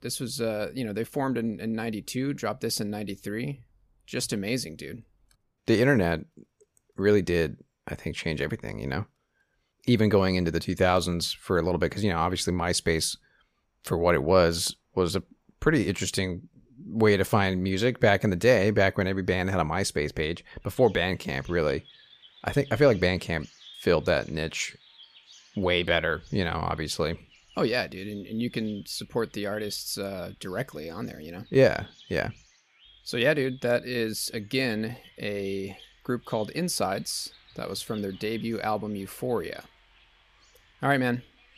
This was, uh, you know, they formed in, in 92, dropped this in 93. Just amazing, dude. The internet really did, I think, change everything, you know, even going into the 2000s for a little bit. Cause, you know, obviously, MySpace, for what it was, was a pretty interesting way to find music back in the day, back when every band had a MySpace page before Bandcamp, really. I think, I feel like Bandcamp filled that niche way better, you know, obviously oh yeah dude and you can support the artists uh directly on there you know yeah yeah so yeah dude that is again a group called insights that was from their debut album euphoria all right man